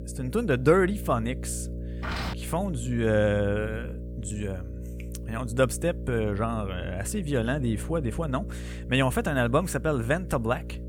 C'est une toune de Dirty Phonics. Qui font du euh... du.. Euh... Ils ont du dubstep euh, genre euh, assez violent des fois, des fois non. Mais ils ont fait un album qui s'appelle Venta Black,